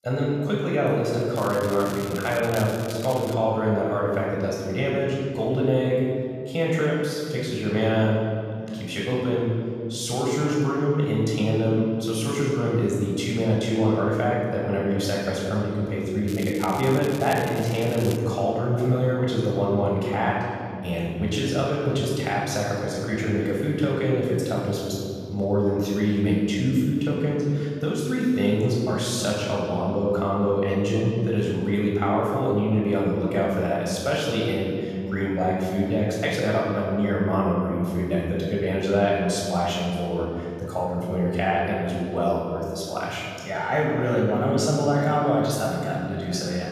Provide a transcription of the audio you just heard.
And then quickly got a list of cards you aren't picking highly enough. Scalding Cauldron, that artifact that does three damage, Golden Egg. Cantrips, fixes your mana, keeps you open. Sorcerer's Broom in tandem. So, Sorcerer's Broom is the two mana, two one artifact that whenever you sacrifice a permanent, you can pay three and make a copy of it. That in tandem with Cauldron Familiar, which is the one one cat. And Witch's Oven, which is tap, sacrifice a creature, make a food token. If its toughness was more than three, make two food tokens. Those three things are such a wombo combo engine that is really powerful. And you need to be on the lookout for that, especially in green black food decks. I actually had a, a near mono green food deck that took advantage of that and was splashing for the Cauldron Familiar Cat and was well worth the splash. Yeah, I really want to assemble that combo. I just haven't gotten to do so